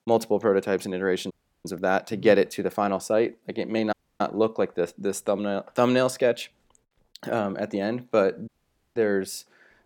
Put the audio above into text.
multiple prototypes and iterations of that to get it to the final site. Like it may not look like this this thumbnail, thumbnail sketch um, at the end, but there's,